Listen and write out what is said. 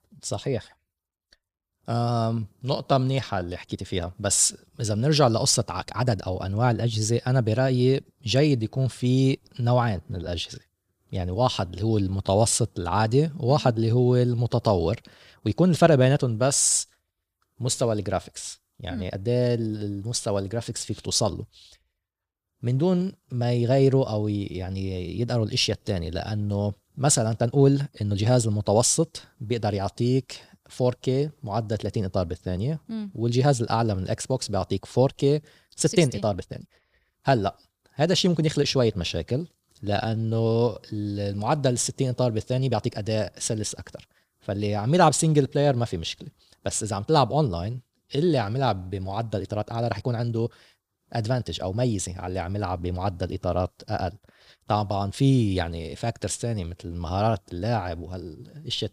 صحيح. أم، نقطة منيحة اللي حكيتي فيها، بس إذا بنرجع لقصة عدد أو أنواع الأجهزة، أنا برأيي جيد يكون في نوعين من الأجهزة. يعني واحد اللي هو المتوسط العادي، وواحد اللي هو المتطور، ويكون الفرق بيناتهم بس مستوى الجرافكس. يعني قد مستوى المستوى الجرافيكس فيك توصل له. من دون ما يغيروا او يعني الاشياء الثانيه لانه مثلا تنقول انه الجهاز المتوسط بيقدر يعطيك 4K معدل 30 اطار بالثانيه مم. والجهاز الاعلى من الاكس بوكس بيعطيك 4K 60, 60. اطار بالثانيه هلا هذا الشيء ممكن يخلق شويه مشاكل لانه المعدل ال 60 اطار بالثانيه بيعطيك اداء سلس اكثر فاللي عم يلعب سينجل بلاير ما في مشكله بس اذا عم تلعب اونلاين اللي عم يلعب بمعدل اطارات اعلى رح يكون عنده ادفانتج او ميزه على اللي عم يلعب بمعدل اطارات اقل طبعا في يعني فاكتورز ثانيه مثل مهارات اللاعب وهالاشياء